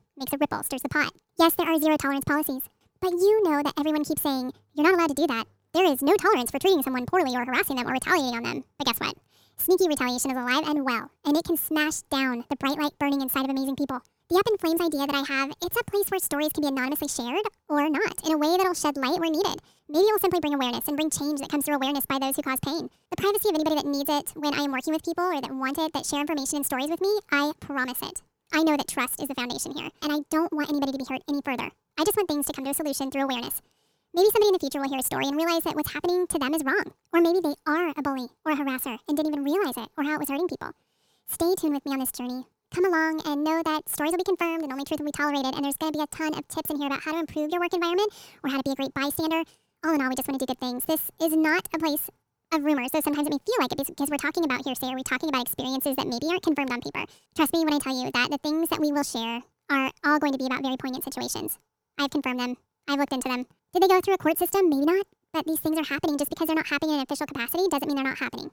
makes a ripple, stirs the pot. Yes, there are zero tolerance policies but you know that everyone keeps saying you're not allowed to do that there is no tolerance for treating someone poorly or harassing them or retaliating on them but guess what sneaky retaliation is alive and well and it can smash down the bright light burning inside of amazing people the up in flames idea that i have it's a place where stories can be anonymously shared or not in a way that'll shed light where needed Maybe it will simply bring awareness and bring change that comes through awareness by those who cause pain. The privacy of anybody that needs it when I am working with people or that want it, that share information and stories with me, I promise it. I know that trust is the foundation here. And I don't want anybody to be hurt any further. I just want things to come to a solution through awareness. Maybe somebody in the future will hear a story and realize that what's happening to them is wrong. Or maybe they are a bully or a harasser and didn't even realize it or how it was hurting people. Stay tuned with me on this journey. Come along and know that stories will be confirmed and only truth will be tolerated. And there's gonna be a ton of tips in here about how to improve your work environment or how to be a great bystander. All in all, we just wanna do good things. This is not a place of rumors. So sometimes it may feel like it because we're talking about hearsay. Are we talking about experiences that maybe aren't confirmed on paper? Trust me when I tell you that the things that we will share are all going to be about very poignant situations. I have confirmed them. I've looked into them. Did they go through a court system? Maybe not. But these things are happening just because they're not happening in an official capacity doesn't mean they're not happening.